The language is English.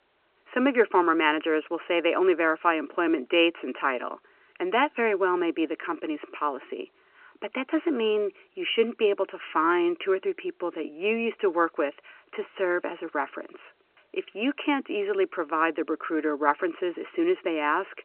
Some of your former managers will say they only verify employment dates and title, and that very well may be the company's policy. But that doesn't mean you shouldn't be able to find two or three people that you used to work with to serve as a reference. If you can't easily provide the recruiter references as soon as they ask,